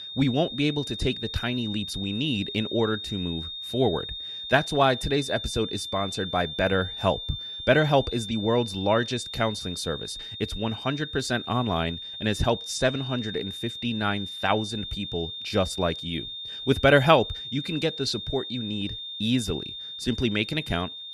we won't be able to take the tiny leaps we need in order to move forward. That's why today's episode is sponsored by BetterHelp. BetterHelp is the world's largest counseling service. It's 100% online and has helped 759,000 people just like you. With BetterHelp, you can get the support you need easily. Simply make an account.